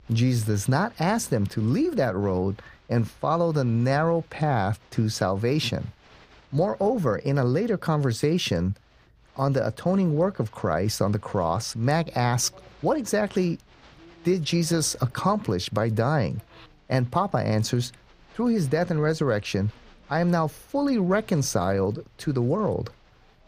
Jesus does not ask them to leave that road and follow the narrow path to salvation. Moreover, in a later conversation, on the atoning work of Christ on the cross, Mac asks, What exactly did Jesus accomplish by dying? And Papa answers, Through his death and resurrection, I am now fully reconciled to the world.